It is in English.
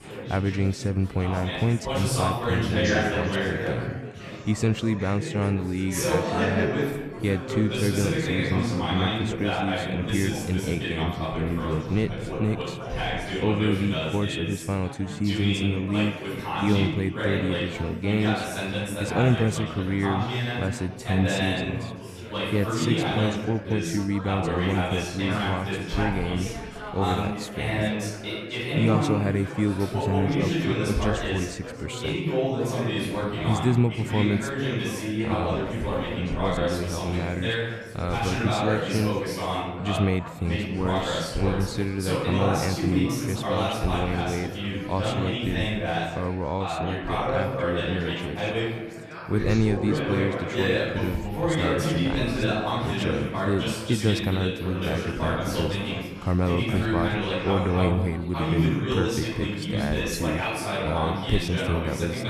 averaging 7.9 points and 5.1 rebounds per game. He essentially bounced around the league after that. He had two turbulent seasons with the Memphis Grizzlies and appeared in eight games with the New York Knicks. Over the course of his final two seasons in the league, he only played 30 additional games. His unimpressive career lasted ten seasons. He had six points, four point two rebounds, and one point three blocks per game over that span. He also had a field goal percentage of four, uh, just forty six percent. His dismal performance, um, you know, wasn't really helping matters, uh, but the selection just made things worse. When you consider that Carmelo Anthony, Chris Bosh, and Dwayne Wade all selected, or were all selected after Milicic. With any of these players, Detroit could have established a dynasty, which uh, did, it does kind of hurt to look back at that because Carmelo, Chris Bosch, or Dwayne Wade would have been perfect picks to add to uh, Pistons' team that was